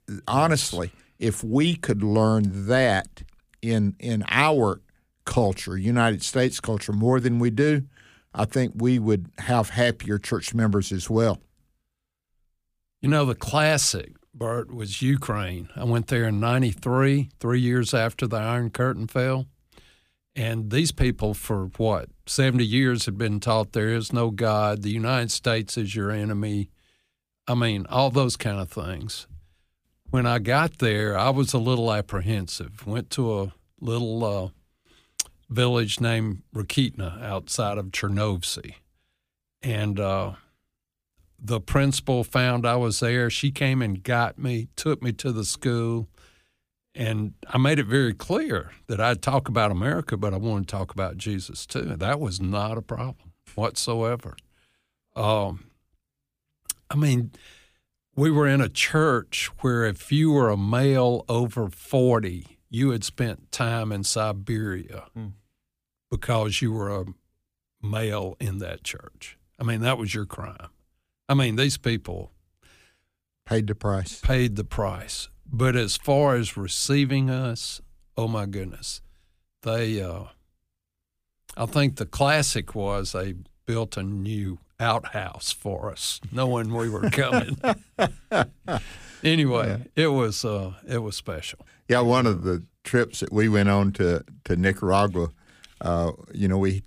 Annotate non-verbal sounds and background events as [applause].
honestly, if we could learn that in, in our culture, United States culture, more than we do. I think we would have happier church members as well, you know the classic Bert was Ukraine. I went there in ninety three three years after the Iron Curtain fell, and these people for what seventy years had been taught there is no God, the United States is your enemy. I mean all those kind of things. when I got there, I was a little apprehensive, went to a little uh Village named Rakitna outside of chernovtsy. and uh, the principal found I was there. She came and got me, took me to the school, and I made it very clear that I'd talk about America, but I wanted to talk about Jesus too. That was not a problem whatsoever. Um, I mean, we were in a church where if you were a male over forty, you had spent time in Siberia. Mm because you were a male in that church i mean that was your crime i mean these people paid the price paid the price but as far as receiving us oh my goodness they uh, i think the classic was they built a new outhouse for us knowing we were coming [laughs] anyway yeah. it was uh it was special yeah one of the trips that we went on to to nicaragua uh, you know, we